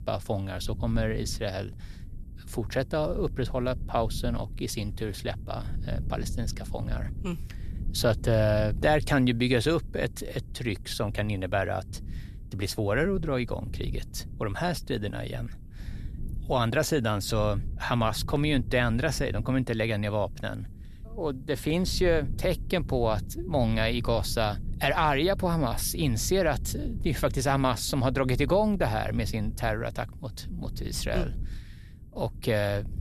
fångar så kommer Israel fortsätta upprätthålla pausen och i sin tur släppa palestinska fångar. Mm. Så att där kan ju byggas upp ett, ett tryck som kan innebära att det blir svårare att dra igång kriget och de här striderna igen. Å andra sidan så, Hamas kommer ju inte ändra sig, de kommer inte lägga ner vapnen. Och det finns ju tecken på att många i Gaza är arga på Hamas, inser att det är faktiskt Hamas som har dragit igång det här med sin terrorattack mot, mot Israel. Mm. Och eh,